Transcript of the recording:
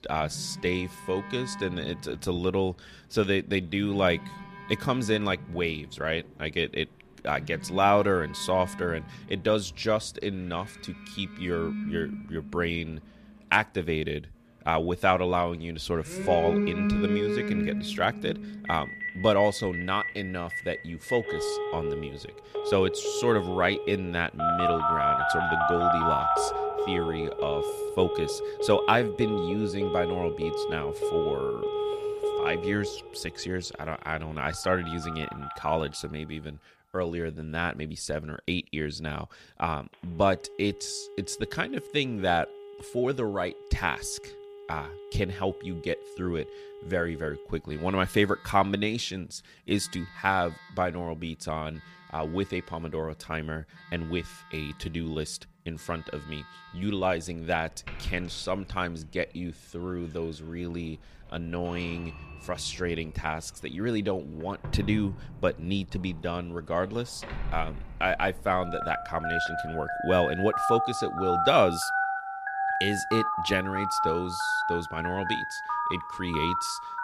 uh, stay focused and it's it's a little so they, they do like it comes in like waves right like it it uh, gets louder and softer and it does just enough to keep your your your brain activated uh, without allowing you to sort of fall into the music and get distracted um but also not enough that you focus on the music so it's sort of right in that middle ground it's sort of the goldilocks theory of focus so i've been using binaural beats now for five years six years i don't i don't know i started using it in college so maybe even earlier than that maybe seven or eight years now um, but it's it's the kind of thing that for the right task uh, can help you get through it very, very quickly. One of my favorite combinations is to have binaural beats on uh, with a Pomodoro timer and with a to do list in front of me. Utilizing that can sometimes get you through those really annoying, frustrating tasks that you really don't want to do, but need to be done regardless. Um, I-, I found that that combination can work well. And what Focus at Will does. Is it generates those those binaural beats? It creates